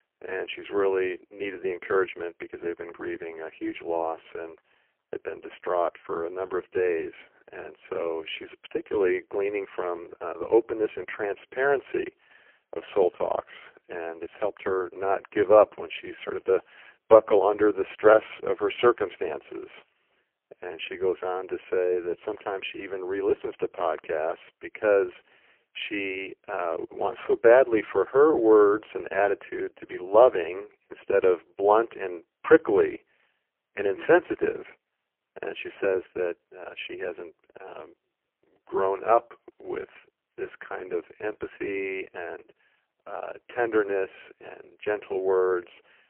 and she's really needed the encouragement because they've been grieving a huge loss and been distraught for a number of days, and so she's particularly gleaning from uh, the openness and transparency of Soul Talks, and it's helped her not give up when she's sort of the buckle under the stress of her circumstances. And she goes on to say that sometimes she even re listens to podcasts because she uh, wants so badly for her words and attitude to be loving instead of blunt and prickly and insensitive. Mm-hmm. And she says that uh, she hasn't um, grown up with this kind of empathy and uh, tenderness and gentle words.